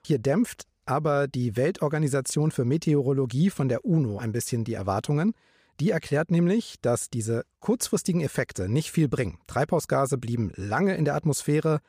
Hier dämpft aber die Weltorganisation für Meteorologie von der UNO ein bisschen die Erwartungen. Die erklärt nämlich, dass diese kurzfristigen Effekte nicht viel bringen. Treibhausgase blieben lange in der Atmosphäre.